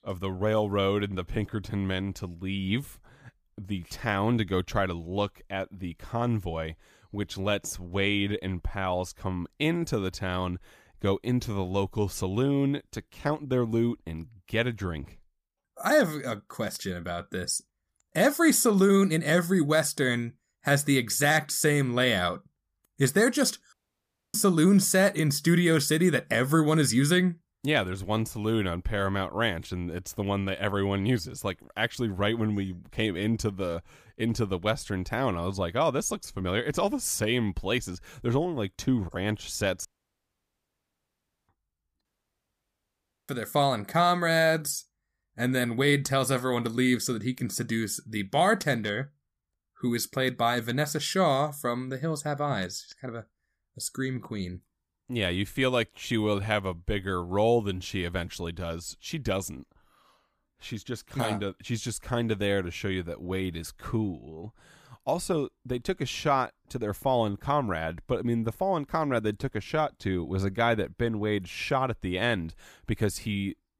of the railroad and the pinkerton men to leave the town to go try to look at the convoy which lets Wade and pals come into the town, go into the local saloon to count their loot and get a drink. I have a question about this. Every saloon in every Western has the exact same layout. Is there just saloon set in Studio City that everyone is using? yeah there's one saloon on paramount ranch and it's the one that everyone uses like actually right when we came into the into the western town i was like oh this looks familiar it's all the same places there's only like two ranch sets for their fallen comrades and then wade tells everyone to leave so that he can seduce the bartender who is played by vanessa shaw from the hills have eyes she's kind of a, a scream queen. Yeah, you feel like she will have a bigger role than she eventually does. She doesn't. She's just kind of. Yeah. She's just kind of there to show you that Wade is cool. Also, they took a shot to their fallen comrade, but I mean, the fallen comrade they took a shot to was a guy that Ben Wade shot at the end because he